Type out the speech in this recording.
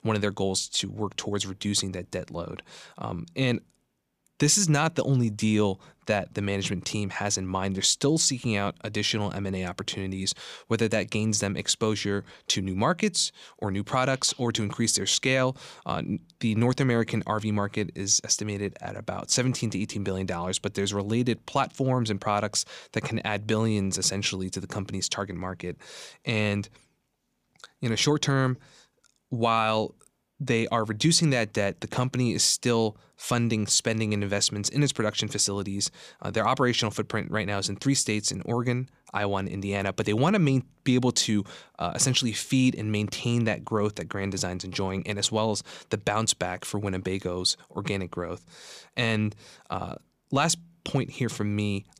one of their goals, to work towards reducing that debt load, um, and this is not the only deal that the management team has in mind they're still seeking out additional m&a opportunities whether that gains them exposure to new markets or new products or to increase their scale uh, the north american rv market is estimated at about 17 dollars to 18 billion dollars but there's related platforms and products that can add billions essentially to the company's target market and in a short term while they are reducing that debt. The company is still funding spending and investments in its production facilities. Uh, their operational footprint right now is in three states: in Oregon, Iowa, and Indiana. But they want to main- be able to uh, essentially feed and maintain that growth that Grand Designs enjoying, and as well as the bounce back for Winnebago's organic growth. And uh, last point here from me